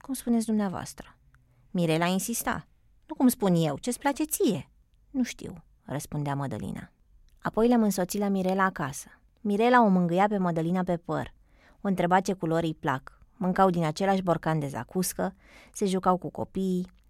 Cum spuneți dumneavoastră? Mirela insista. Nu cum spun eu, ce-ți place ție? Nu știu, răspundea Mădălina. Apoi le-am însoțit la Mirela acasă. Mirela o mângâia pe Mădălina pe păr. O întreba ce culori îi plac mâncau din același borcan de zacuscă, se jucau cu copiii,